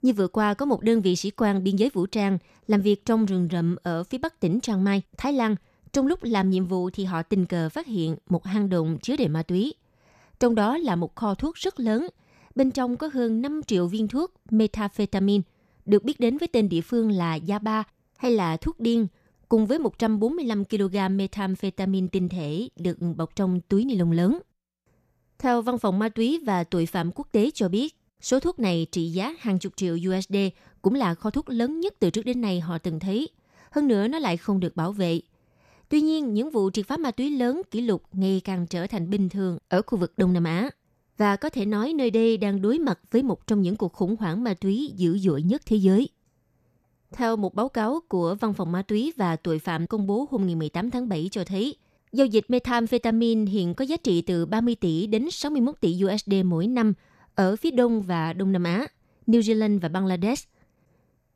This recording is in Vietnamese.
Như vừa qua có một đơn vị sĩ quan biên giới Vũ Trang làm việc trong rừng rậm ở phía Bắc tỉnh Trang Mai, Thái Lan, trong lúc làm nhiệm vụ thì họ tình cờ phát hiện một hang động chứa đầy ma túy. Trong đó là một kho thuốc rất lớn, bên trong có hơn 5 triệu viên thuốc methamphetamine được biết đến với tên địa phương là Ba hay là thuốc điên, cùng với 145 kg methamphetamine tinh thể được bọc trong túi ni lông lớn. Theo văn phòng ma túy và tội phạm quốc tế cho biết, số thuốc này trị giá hàng chục triệu USD cũng là kho thuốc lớn nhất từ trước đến nay họ từng thấy, hơn nữa nó lại không được bảo vệ. Tuy nhiên, những vụ triệt phá ma túy lớn kỷ lục ngày càng trở thành bình thường ở khu vực Đông Nam Á và có thể nói nơi đây đang đối mặt với một trong những cuộc khủng hoảng ma túy dữ dội nhất thế giới. Theo một báo cáo của Văn phòng Ma túy và Tội phạm công bố hôm 18 tháng 7 cho thấy, giao dịch methamphetamine hiện có giá trị từ 30 tỷ đến 61 tỷ USD mỗi năm ở phía Đông và Đông Nam Á, New Zealand và Bangladesh.